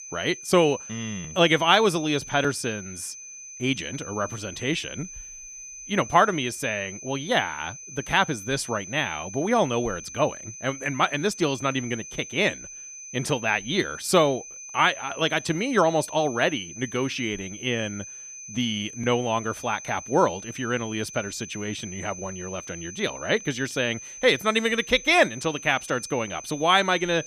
right? So, mm. like, if I was Elias Petterson's agent or representation. You know, part of me is saying, "Well, yeah, the cap is this right now, but we all know where it's going, and and, my, and this deal is not even going to kick in until that year." So I, I like I, to me, you're almost already negotiating in the no longer flat cap world. If you're in a Elias Petters situation, and you have one year left on your deal, right? Because you're saying, "Hey, it's not even going to kick in until the cap starts going up." So why am I going to